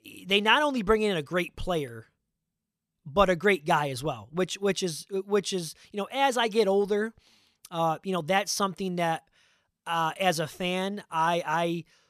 they not only bring in a great player, but a great guy as well. Which, which is, which is, you know, as I get older, uh, you know, that's something that, uh, as a fan, I, I